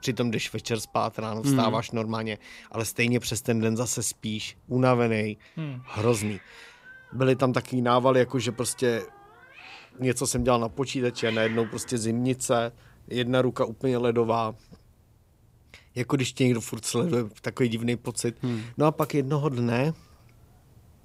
když večer spát, ráno vstáváš hmm. normálně, ale stejně přes ten den zase spíš unavený, hmm. hrozný. Byly tam takový nával, jako že prostě něco jsem dělal na počítače, najednou prostě zimnice, jedna ruka úplně ledová, jako když tě někdo furt sleduje, takový divný pocit. No a pak jednoho dne,